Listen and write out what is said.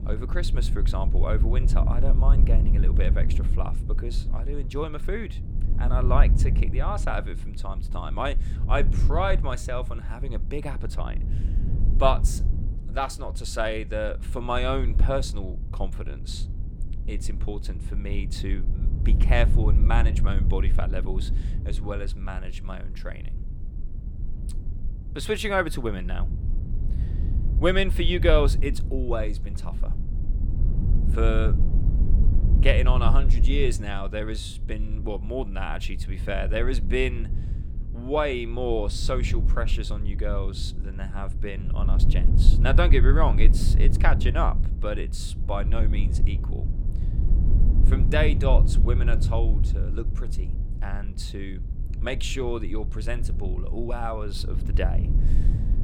Over Christmas, for example, over winter, I don't mind gaining a little bit of extra fluff because I do enjoy my food and I like to kick the ass out of it from time to time. I, I pride myself on having a big appetite. But that's not to say that for my own personal confidence, it's important for me to be careful and manage my own body fat levels as well as manage my own training. But switching over to women now. Women for you girls it's always been tougher. For getting on 100 years now there has been well more than that actually to be fair. There has been way more social pressures on you girls than there have been on us gents. Now don't get me wrong it's it's catching up but it's by no means equal. From day dots women are told to look pretty and to make sure that you're presentable at all hours of the day.